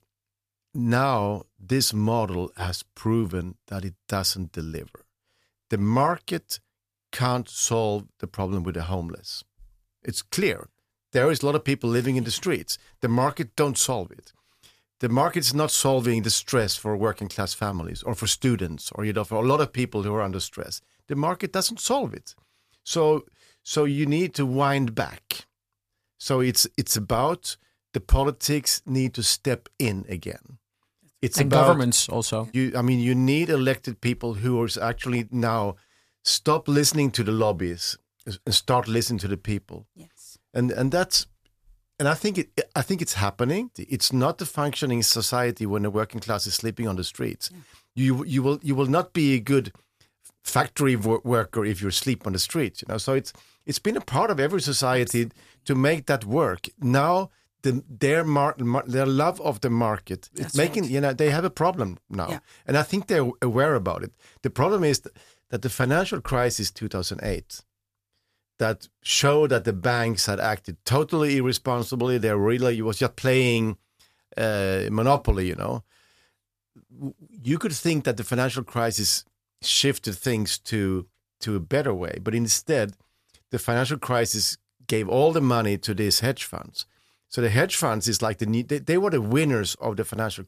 now this model has proven that it doesn't deliver. The market can't solve the problem with the homeless. It's clear there is a lot of people living in the streets. The market don't solve it. The market is not solving the stress for working class families or for students or you know for a lot of people who are under stress. The market doesn't solve it. So, so you need to wind back. So it's it's about the politics need to step in again. It's and about, governments also. You, I mean, you need elected people who are actually now stop listening to the lobbies and start listening to the people. Yes. and and that's and I think it. I think it's happening. It's not a functioning society when the working class is sleeping on the streets. Yeah. You you will you will not be a good factory wor- worker if you sleep on the streets. You know. So it's it's been a part of every society to make that work now. The, their, mar, mar, their love of the market making right. you know—they have a problem now, yeah. and I think they're aware about it. The problem is th- that the financial crisis two thousand eight that showed that the banks had acted totally irresponsibly. They were really it was just playing uh, monopoly, you know. W- you could think that the financial crisis shifted things to to a better way, but instead, the financial crisis gave all the money to these hedge funds so the hedge funds is like the they, they were the winners of the financial